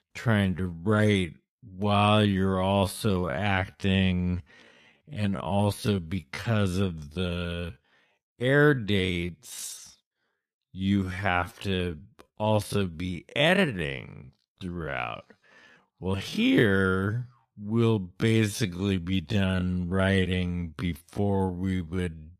trying to write while you're also acting and also because of the air dates you have to also be editing throughout well here we'll basically be done writing before we would